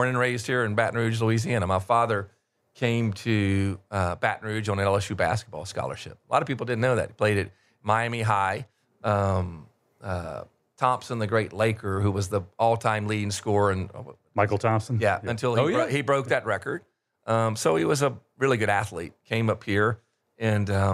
and raised here in Baton Rouge, Louisiana. My father came to uh, Baton Rouge on an LSU basketball scholarship. A lot of people didn't know that. He played at Miami High. Um, uh, thompson the great laker who was the all-time leading scorer and michael thompson yeah, yeah. until he, oh, yeah. Bro- he broke that record um, so he was a really good athlete came up here and